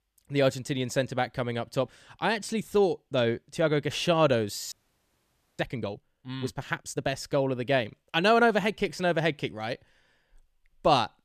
The Argentinian centre back coming up top. I actually thought, though, Thiago Gachado's second goal mm. was perhaps the best goal of the game. I know an overhead kick's an overhead kick, right? But